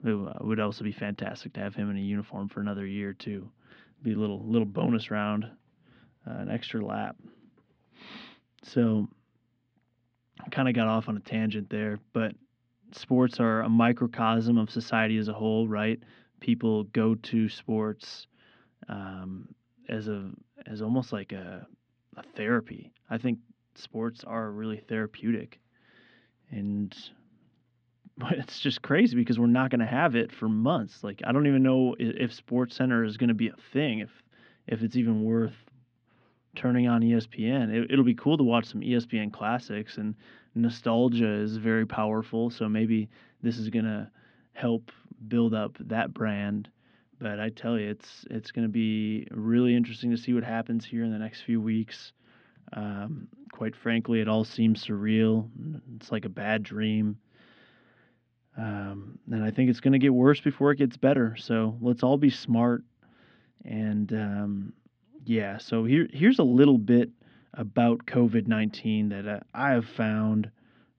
it would also be fantastic to have him in a uniform for another year too be a little little bonus round uh, an extra lap so I kind of got off on a tangent there but sports are a microcosm of society as a whole right people go to sports um, as a as almost like a, a therapy I think sports are really therapeutic and but it's just crazy because we're not gonna have it for months. Like I don't even know if SportsCenter is gonna be a thing. If, if it's even worth turning on ESPN, it, it'll be cool to watch some ESPN classics. And nostalgia is very powerful. So maybe this is gonna help build up that brand. But I tell you, it's it's gonna be really interesting to see what happens here in the next few weeks. Um, quite frankly, it all seems surreal. It's like a bad dream. Um, and I think it's going to get worse before it gets better. So let's all be smart. And um, yeah, so here, here's a little bit about COVID nineteen that uh, I have found. Uh,